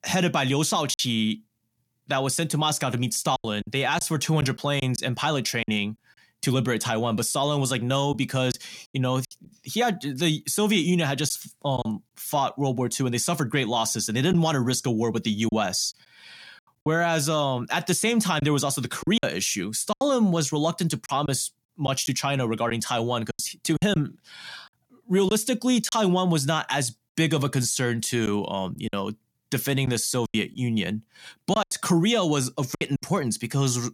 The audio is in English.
headed by Liu Shaoqi. That was sent to Moscow to meet Stalin. They asked for 200 planes and pilot training to liberate Taiwan, but Stalin was like, "No," because you know he had, the Soviet Union had just um, fought World War II and they suffered great losses, and they didn't want to risk a war with the U.S. Whereas um, at the same time, there was also the Korea issue. Stalin was reluctant to promise much to China regarding Taiwan because, to him, realistically, Taiwan was not as big of a concern to um, you know defending the Soviet Union. but Korea was of great importance because